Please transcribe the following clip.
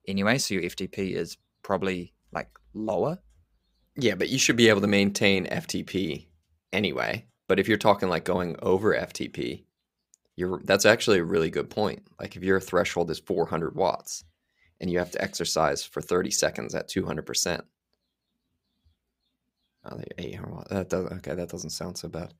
anyway so your ftp is probably like lower yeah but you should be able to maintain ftp anyway but if you're talking like going over FTP you're that's actually a really good point like if your threshold is 400 watts and you have to exercise for 30 seconds at oh, 200 percent that does, okay that doesn't sound so bad